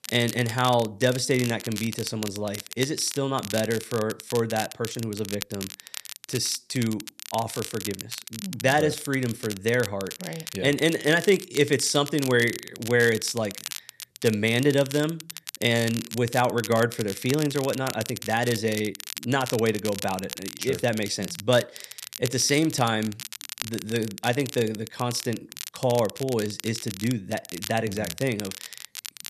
And, and how devastating that can be to someone's life is it still not better for for that person who was a victim to to offer forgiveness that right. is freedom for their heart right yeah. and, and and I think if it's something where where it's like demanded of them and without regard for their feelings or whatnot I think that is a not the way to go about it sure. if that makes sense but at the same time the, the I think the the constant call or pull is is to do that that exact mm-hmm. thing of